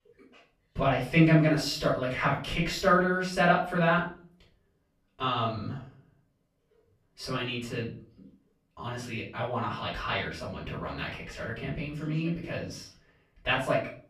But I think I'm going to start, like, have a Kickstarter set up for that um so i need to honestly i want to like hire someone to run that kickstarter campaign for me because that's like